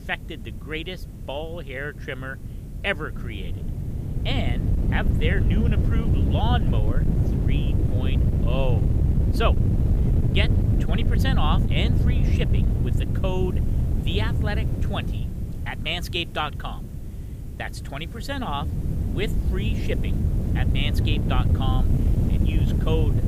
the greatest ball hair trimmer ever created and have their new and improved lawnmower 3.0. So get 20% off and free shipping with the code TheAthletic20 at Manscaped.com. That's 20% off with free shipping at Manscaped.com and use code